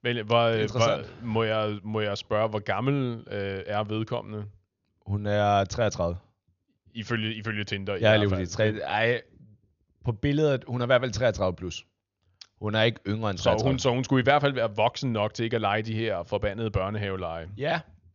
må jeg spørge, hvor gammel øh, er vedkommende? Hun er 33. Ifølge, ifølge Tinder? Ja, lige præcis. på billedet, hun er i hvert fald 33 plus. Hun er ikke yngre end 30 så, så hun skulle i hvert fald være voksen nok til ikke at lege de her forbandede børnehaveleje? Ja.